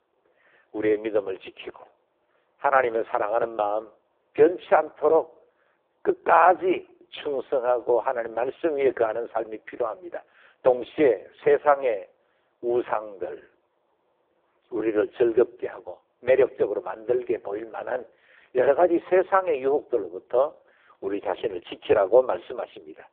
우리의 믿음을 지키고 하나님의 사랑하는 마음 변치 않도록. 끝까지 충성하고 하나님 말씀 위에 그하는 삶이 필요합니다. 동시에 세상의 우상들, 우리를 즐겁게 하고 매력적으로 만들게 보일만한 여러 가지 세상의 유혹들로부터 우리 자신을 지키라고 말씀하십니다.